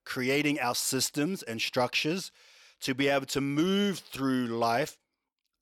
creating our systems and structures to be able to move through life